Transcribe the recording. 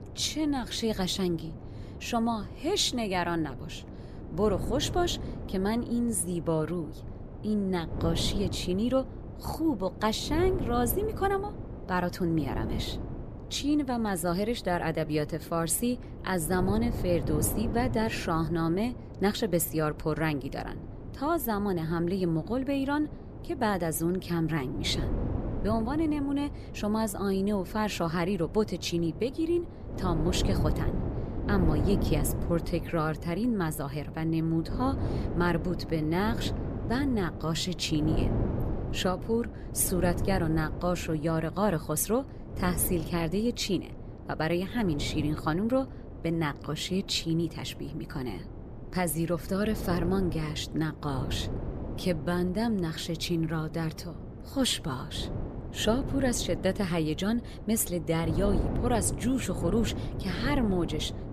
چه نقشه قشنگی شما هش نگران نباش برو خوش باش که من این زیباروی این نقاشی چینی رو خوب و قشنگ راضی میکنم و براتون میارمش چین و مظاهرش در ادبیات فارسی از زمان فردوسی و در شاهنامه نقش بسیار پررنگی دارند تا زمان حمله مغول به ایران که بعد از اون کم رنگ میشن به عنوان نمونه شما از آینه و فرش و حریر چینی بگیرین تا مشک خوتن، اما یکی از پرتکرارترین مظاهر و نمودها مربوط به نقش و نقاش چینیه. شاپور صورتگر و نقاش و یارقار خسرو تحصیل کرده چینه و برای همین شیرین خانم رو به نقاشی چینی تشبیه میکنه. پذیرفتار فرمان گشت نقاش که بندم نقش چین را در تو خوش باش. شاپور از شدت هیجان مثل دریایی پر از جوش و خروش که هر موجش